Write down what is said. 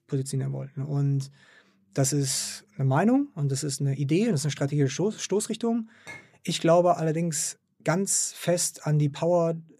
positionieren wollten. Und das ist eine Meinung und das ist eine Idee und das ist eine strategische Stoßrichtung. Ich glaube allerdings ganz fest an die Power